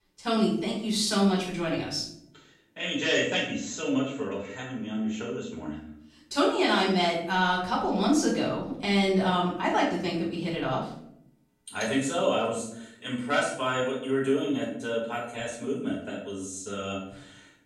Tony, thank you so much for joining us. Amy J., thank you so much for having me on your show this morning. Tony and I met a couple months ago, and um, I'd like to think that we hit it off. I think so. I was impressed by what you were doing at uh, Podcast Movement. That was,